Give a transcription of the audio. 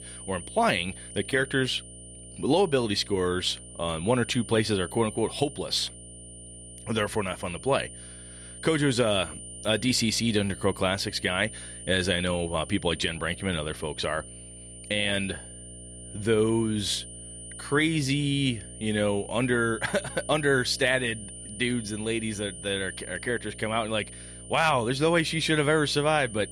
or implying that characters with low ability scores on uh, one or two places are "quote unquote" hopeless, and therefore not fun to play. Kojo's a, a DCC, Dunder Crow Classics guy, as I know uh, people like Jen Brankman and other folks are, and those crazy you know under understated dudes and ladies that are that characters come out and like wow there's no way she should have ever survived but